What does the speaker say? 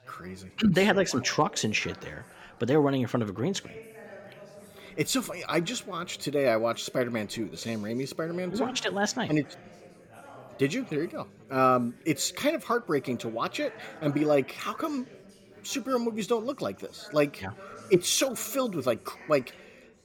crazy. That's they had so like wild. some trucks and shit there, but they were running in front of a green screen. It's so. funny. I just watched today. I watched Spider-Man Two, the same Raimi Spider-Man. 2. Watched it last night. And it. Did you? There you go. Um, it's kind of heartbreaking to watch it and be like, how come superhero movies don't look like this? Like. Yeah. It's so filled with like like